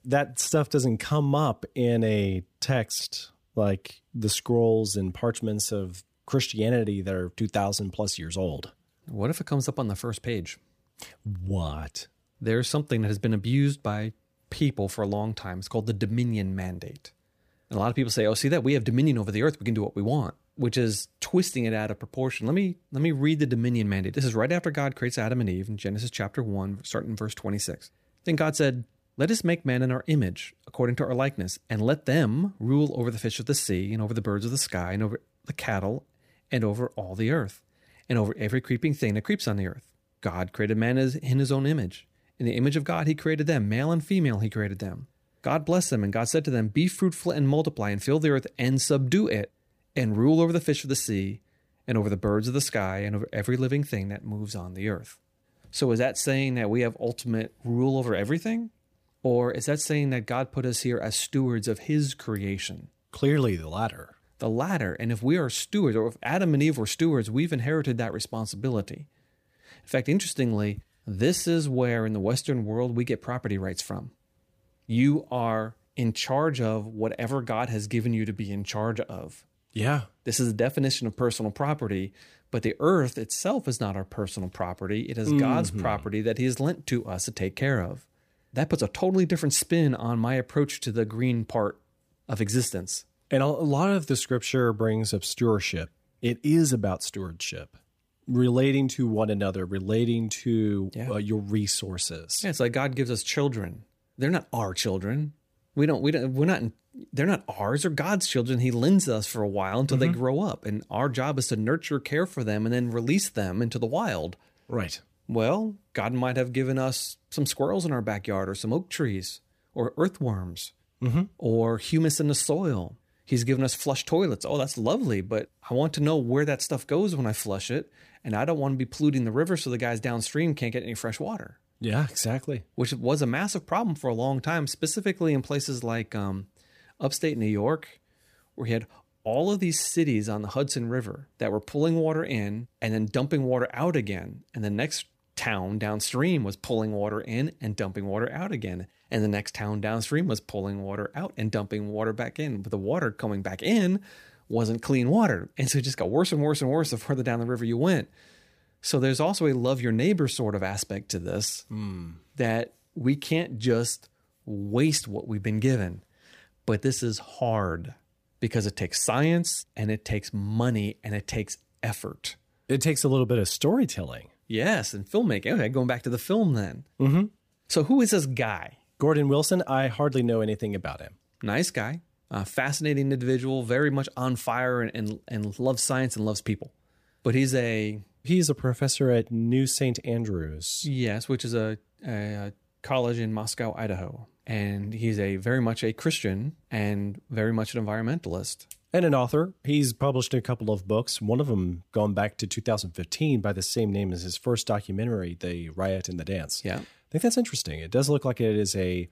that stuff doesn't come up in a text like the scrolls and parchments of Christianity that are two thousand plus years old. What if it comes up on the first page? What? There's something that has been abused by people for a long time. It's called the Dominion Mandate. And a lot of people say, Oh, see that we have dominion over the earth, we can do what we want, which is twisting it out of proportion. Let me let me read the Dominion Mandate. This is right after God creates Adam and Eve in Genesis chapter one, starting in verse twenty-six. Then God said, Let us make man in our image according to our likeness, and let them rule over the fish of the sea and over the birds of the sky and over the cattle. And over all the earth, and over every creeping thing that creeps on the earth. God created man in his own image. In the image of God, he created them, male and female, he created them. God blessed them, and God said to them, Be fruitful and multiply, and fill the earth, and subdue it, and rule over the fish of the sea, and over the birds of the sky, and over every living thing that moves on the earth. So is that saying that we have ultimate rule over everything? Or is that saying that God put us here as stewards of his creation? Clearly, the latter. The latter. And if we are stewards, or if Adam and Eve were stewards, we've inherited that responsibility. In fact, interestingly, this is where in the Western world we get property rights from. You are in charge of whatever God has given you to be in charge of. Yeah. This is a definition of personal property, but the earth itself is not our personal property. It is mm-hmm. God's property that He has lent to us to take care of. That puts a totally different spin on my approach to the green part of existence and a lot of the scripture brings up stewardship. it is about stewardship, relating to one another, relating to yeah. uh, your resources. Yeah, it's like god gives us children. they're not our children. We don't, we don't, we're not in, they're not ours or god's children. he lends us for a while until mm-hmm. they grow up. and our job is to nurture, care for them, and then release them into the wild. right. well, god might have given us some squirrels in our backyard or some oak trees or earthworms mm-hmm. or humus in the soil. He's given us flush toilets. Oh, that's lovely. But I want to know where that stuff goes when I flush it. And I don't want to be polluting the river so the guys downstream can't get any fresh water. Yeah, exactly. Which was a massive problem for a long time, specifically in places like um, upstate New York, where he had all of these cities on the Hudson River that were pulling water in and then dumping water out again. And the next town downstream was pulling water in and dumping water out again and the next town downstream was pulling water out and dumping water back in but the water coming back in wasn't clean water and so it just got worse and worse and worse the further down the river you went so there's also a love your neighbor sort of aspect to this mm. that we can't just waste what we've been given but this is hard because it takes science and it takes money and it takes effort it takes a little bit of storytelling yes and filmmaking okay going back to the film then Mm-hmm. so who is this guy gordon wilson i hardly know anything about him yes. nice guy a fascinating individual very much on fire and, and, and loves science and loves people but he's a he's a professor at new st andrews yes which is a, a college in moscow idaho and he's a very much a christian and very much an environmentalist and an author, he's published a couple of books. One of them, going back to 2015, by the same name as his first documentary, "The Riot and the Dance." Yeah, I think that's interesting. It does look like it is a